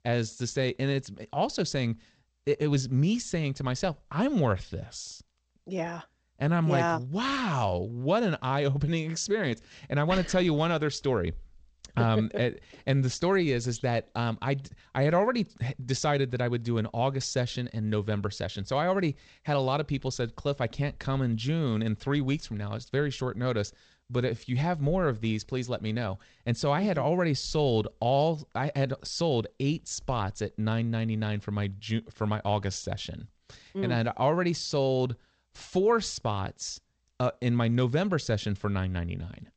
as to say, and it's also saying it, it was me saying to myself, I'm worth this. Yeah. And I'm yeah. like, wow, what an eye opening experience. And I want to tell you one other story. um and the story is is that um I I had already decided that I would do an August session and November session so I already had a lot of people said Cliff I can't come in June in three weeks from now it's very short notice but if you have more of these please let me know and so I had already sold all I had sold eight spots at nine ninety nine for my June for my August session mm. and I had already sold four spots. Uh, in my November session for